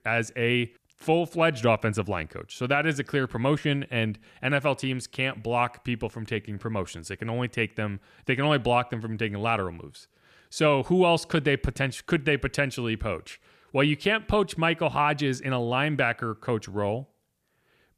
as a full-fledged offensive line coach. So that is a clear promotion and NFL teams can't block people from taking promotions. They can only take them they can only block them from taking lateral moves. So who else could they could they potentially poach? Well, you can't poach Michael Hodges in a linebacker coach role,